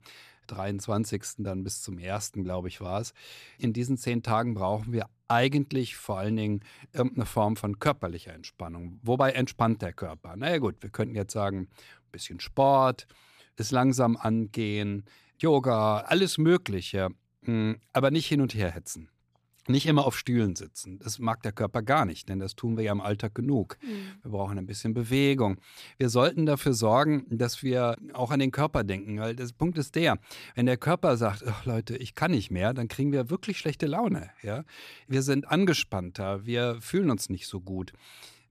23. dann bis zum 1., glaube ich, war es. In diesen zehn Tagen brauchen wir. Eigentlich vor allen Dingen irgendeine Form von körperlicher Entspannung. Wobei entspannt der Körper? Naja gut, wir könnten jetzt sagen, ein bisschen Sport, es langsam angehen, Yoga, alles Mögliche, aber nicht hin und her hetzen nicht immer auf Stühlen sitzen. Das mag der Körper gar nicht, denn das tun wir ja im Alltag genug. Mhm. Wir brauchen ein bisschen Bewegung. Wir sollten dafür sorgen, dass wir auch an den Körper denken, weil das Punkt ist der. Wenn der Körper sagt, oh Leute, ich kann nicht mehr, dann kriegen wir wirklich schlechte Laune, ja. Wir sind angespannter, wir fühlen uns nicht so gut.